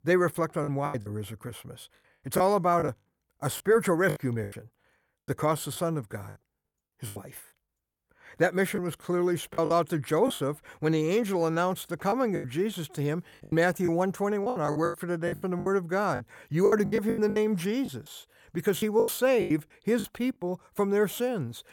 they reflect on why there is a christmas it's all about a, a spiritual rescue mission that cost the son of god his life that mission was clearly spelled out to joseph when the angel announced the coming of jesus to him in matthew 121 our word for today from the word of god you are to give him the name jesus because he will save his people from their sins